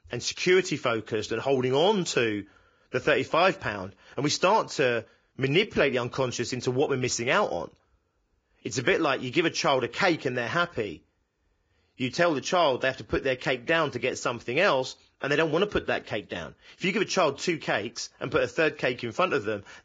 And security focused and holding on to the 35 pound, and we start to manipulate the unconscious into what we're missing out on. It's a bit like you give a child a cake and they're happy. You tell the child they have to put their cake down to get something else, and they don't want to put that cake down. If you give a child two cakes and put a third cake in front of them,